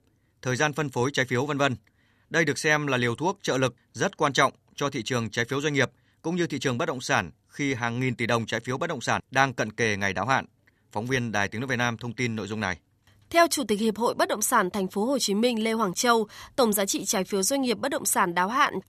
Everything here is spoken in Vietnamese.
thời gian phân phối trái phiếu vân vân. Đây được xem là liều thuốc trợ lực rất quan trọng cho thị trường trái phiếu doanh nghiệp cũng như thị trường bất động sản khi hàng nghìn tỷ đồng trái phiếu bất động sản đang cận kề ngày đáo hạn. Phóng viên Đài Tiếng nói Việt Nam thông tin nội dung này. Theo Chủ tịch Hiệp hội Bất động sản Thành phố Hồ Chí Minh Lê Hoàng Châu, tổng giá trị trái phiếu doanh nghiệp bất động sản đáo hạn